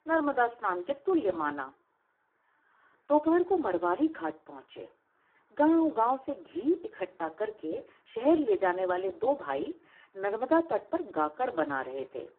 नर्मदा स्नान के तुल्य माना दोपहर तो को मरवारी घाट पहुँचे गांव गांव से घी इकट्ठा करके शहर ले जाने वाले दो भाई नर्मदा तट पर गाकड़ बना रहे थे